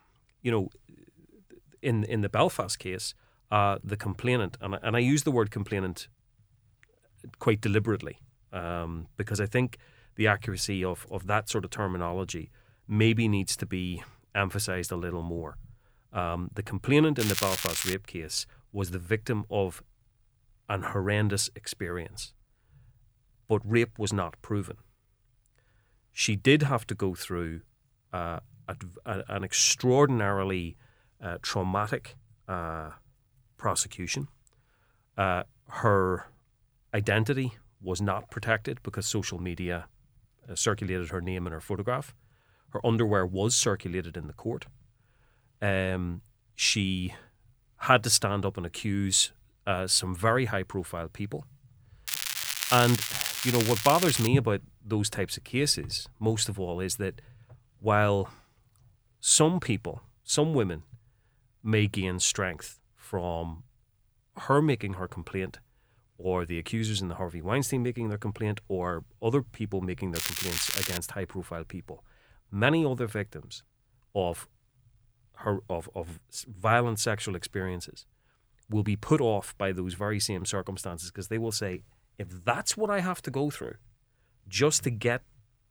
you know in in the Belfast case, uh, the complainant and I, and I use the word complainant quite deliberately um, because I think the accuracy of, of that sort of terminology maybe needs to be emphasized a little more um, The complainant in the Belfast rape case was the victim of an horrendous experience, but rape was not proven. She did have to go through uh, a, a, an extraordinarily uh, traumatic uh, prosecution. Uh, her identity was not protected because social media circulated her name and her photograph. Her underwear was circulated in the court. Um, she had to stand up and accuse uh, some very high profile people. And you know, what bothers me about those types of cases, most of all, is that while some people, some women, may gain strength from her making her complaint, or the accusers in the Harvey Weinstein making their complaint, or other people making their complaints against high profile people, many other victims of her of, of violent sexual experiences will be put off by those very same circumstances because they will say if that's what I have to go through, just to get